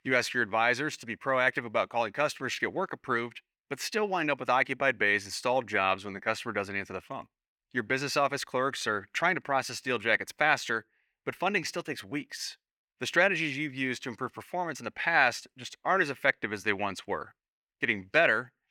You ask your advisors to be proactive about calling customers to get work approved, but still wind up with occupied bays and stalled jobs when the customer doesn't answer the phone. Your business office clerks are trying to process deal jackets faster, but funding still takes weeks. The strategies you've used to improve performance in the past just aren't as effective as they once were. Getting better